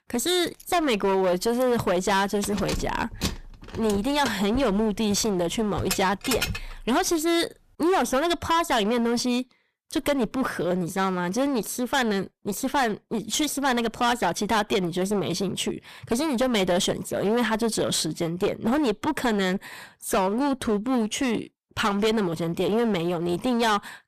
可是，在美国，我就是回家就是回家，你一定要很有目的性的去某一家店，然后其实你有时候那个 p r o j e 里面的东西。就跟你不合，你知道吗？就是你吃饭呢，你吃饭，你去吃饭那个 p l u s 角，其他店你觉得是没兴趣，可是你就没得选择，因为它就只有时间店。然后你不可能走路徒步去旁边的某间店，因为没有，你一定要